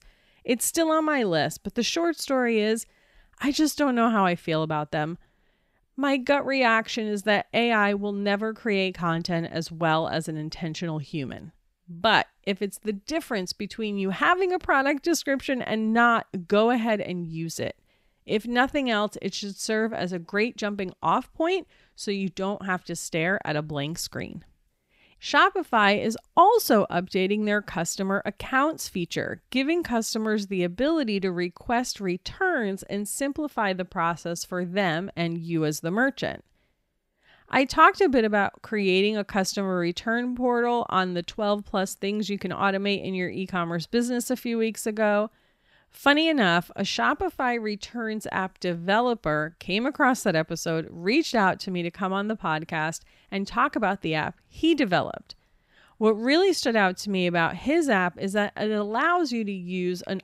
It's still on my list, but the short story is, I just don't know how I feel about them. My gut reaction is that AI will never create content as well as an intentional human. But if it's the difference between you having a product description and not, go ahead and use it. If nothing else, it should serve as a great jumping off point so you don't have to stare at a blank screen. Shopify is also updating their customer accounts feature, giving customers the ability to request returns and simplify the process for them and you as the merchant. I talked a bit about creating a customer return portal on the 12 plus things you can automate in your e commerce business a few weeks ago. Funny enough, a Shopify returns app developer came across that episode, reached out to me to come on the podcast and talk about the app he developed. What really stood out to me about his app is that it allows you to use an